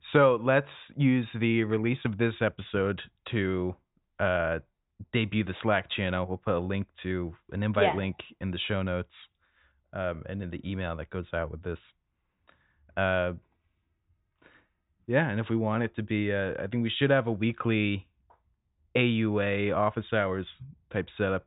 so let's use the release of this episode to uh debut the slack channel. We'll put a link to an invite yes. link in the show notes um and in the email that goes out with this. Uh yeah, and if we want it to be uh I think we should have a weekly AUA office hours type setup.